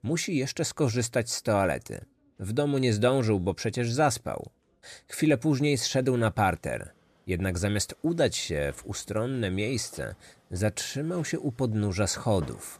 musi jeszcze skorzystać z toalety. W domu nie zdążył, bo przecież zaspał. Chwilę później zszedł na parter. Jednak zamiast udać się w ustronne miejsce, zatrzymał się u podnóża schodów.